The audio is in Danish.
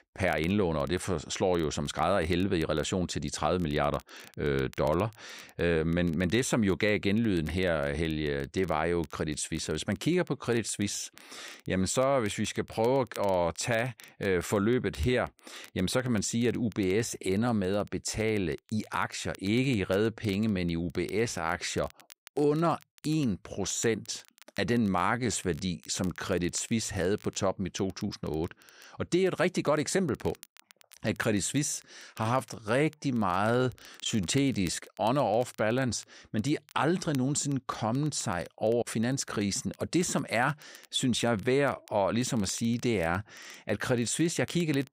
per indlåner, og det for, slår jo som skrædder i helvede i relation til de 30 milliarder øh, dollar. Øh, men, men det, som jo gav genlyden her, Helge, det var jo kreditsvis. Og hvis man kigger på kreditsvis, jamen så hvis vi skal prøve at tage øh, forløbet her, jamen så kan man sige, at UBS ender med at betale i aktier, ikke i redde penge, men i UBS-aktier under 1% af den markedsværdi, som Credit Suisse havde på toppen i 2008. Og det er et rigtig godt eksempel på at Credit Suisse har haft rigtig meget syntetisk on- og off-balance, men de er aldrig nogensinde kommet sig over finanskrisen. Og det, som er, synes jeg er værd at, ligesom at sige, det er, at Credit Suisse, jeg kigger lidt